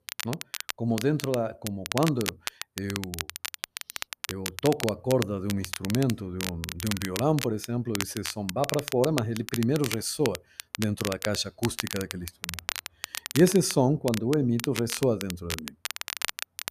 não? como dentro da, como quando eu eu toco a corda de um instrumento, de um, de um violão, por exemplo, e esse som vá para fora, mas ele primeiro ressoa dentro da caixa acústica daquele instrumento. E esse som, quando eu emito, ressoa dentro de mim.